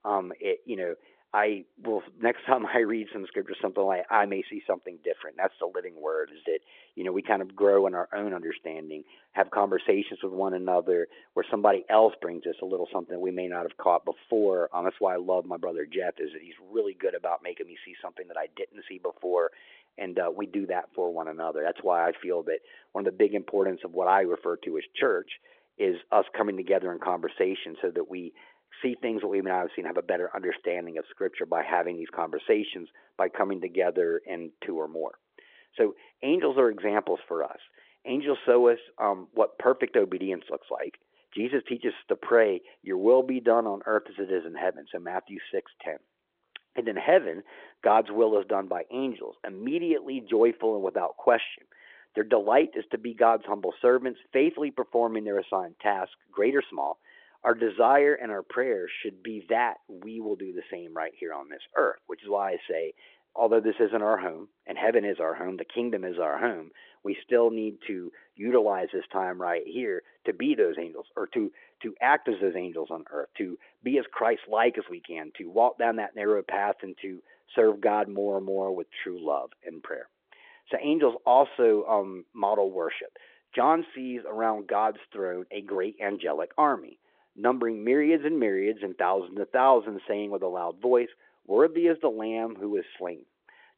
um it you know I will next time I read some scripture, something like I may see something different. That's the Living Word. Is that you know we kind of grow in our own understanding, have conversations with one another, where somebody else brings us a little something that we may not have caught before. Um, that's why I love my brother Jeff. Is that he's really good about making me see something that I didn't see before, and uh, we do that for one another. That's why I feel that one of the big importance of what I refer to as church is us coming together in conversation so that we. See things that we may not have seen, have a better understanding of scripture by having these conversations, by coming together in two or more. So, angels are examples for us. Angels show us um, what perfect obedience looks like. Jesus teaches us to pray, Your will be done on earth as it is in heaven. So, Matthew six ten. And in heaven, God's will is done by angels, immediately joyful and without question. Their delight is to be God's humble servants, faithfully performing their assigned task, great or small. Our desire and our prayer should be that we will do the same right here on this earth, which is why I say, although this isn't our home and heaven is our home, the kingdom is our home, we still need to utilize this time right here to be those angels or to, to act as those angels on earth, to be as Christ like as we can, to walk down that narrow path and to serve God more and more with true love and prayer. So, angels also um, model worship. John sees around God's throne a great angelic army. Numbering myriads and myriads and thousands of thousands, saying with a loud voice, "Worthy is the Lamb who is slain,